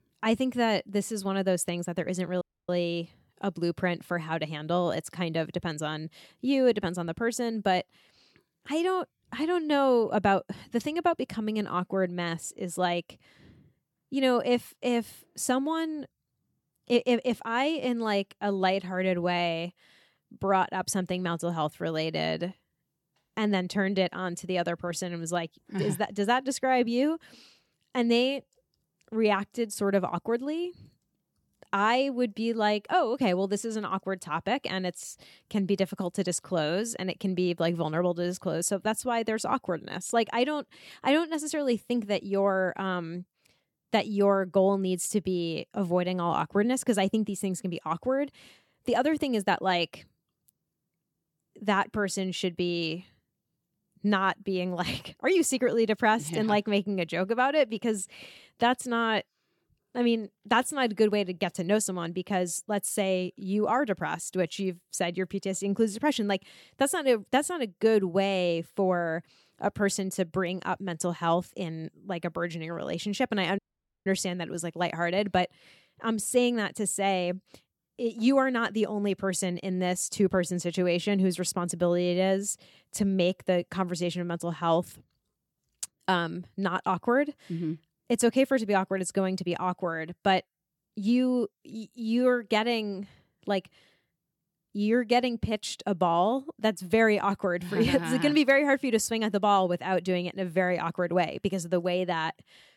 I think that this is one of those things that there isn't really... A blueprint for how to handle it's kind of it depends on you, it depends on the person. But I don't I don't know about the thing about becoming an awkward mess is like, you know, if if someone if if I in like a lighthearted way brought up something mental health related and then turned it on to the other person and was like, is that does that describe you? And they reacted sort of awkwardly. I would be like, "Oh, okay, well this is an awkward topic and it's can be difficult to disclose and it can be like vulnerable to disclose." So that's why there's awkwardness. Like I don't I don't necessarily think that your um that your goal needs to be avoiding all awkwardness because I think these things can be awkward. The other thing is that like that person should be not being like, "Are you secretly depressed yeah. and like making a joke about it?" because that's not i mean that's not a good way to get to know someone because let's say you are depressed which you've said your ptsd includes depression like that's not, a, that's not a good way for a person to bring up mental health in like a burgeoning relationship and i understand that it was like lighthearted but i'm saying that to say it, you are not the only person in this two-person situation whose responsibility it is to make the conversation of mental health um, not awkward mm-hmm. It's okay for it to be awkward it's going to be awkward but you you're getting like you're getting pitched a ball that's very awkward for you it's going to be very hard for you to swing at the ball without doing it in a very awkward way because of the way that